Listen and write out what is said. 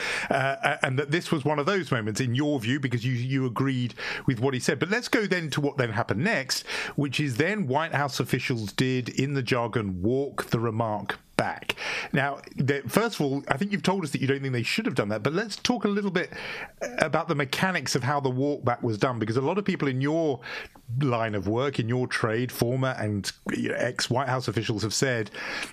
uh, and that this was one of those moments in your view because you you agreed with what he said. But let's go then to what then happened next, which is then White House officials did in the jargon, walk the remark back. Now, first of all, I think you've told us that you don't think they should have done that, but let's talk a little bit. About the mechanics of how the walkback was done, because a lot of people in your line of work, in your trade, former and ex White House officials have said